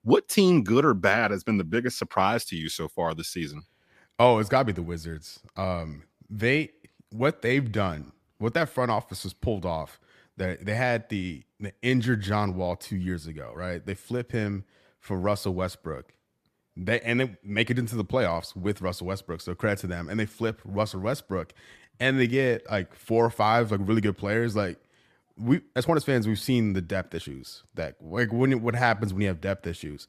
what team good or bad has been the biggest surprise to you so far this season oh it's gotta be the wizards um, they what they've done what that front office has pulled off they, they had the, the injured john wall two years ago right they flip him for russell westbrook they and they make it into the playoffs with russell westbrook so credit to them and they flip russell westbrook and they get like four or five like really good players like We, as Hornets fans, we've seen the depth issues that, like, when what happens when you have depth issues?